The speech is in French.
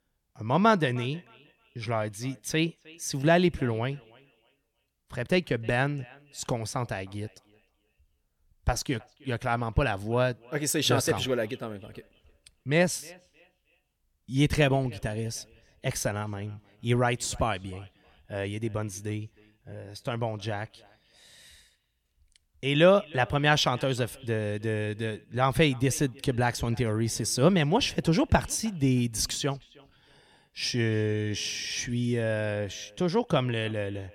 un moment donné, je leur dis, « dit, tu sais, si vous voulez aller plus loin, il faudrait peut-être que Ben se concentre à la git, Parce qu'il n'a a clairement pas la voix. Ok, ça, il chantait je vois la guitare en même temps. Okay. Mais, il est très bon, guitariste. Excellent, même. Il write super bien. Euh, il a des bonnes idées. Euh, c'est un bon Jack. Et là, la première chanteuse de. de, de, de là, en fait, il décide que Black Swan Theory, c'est ça. Mais moi, je fais toujours partie des discussions. Je, je, suis, euh, je suis toujours comme le, le, le,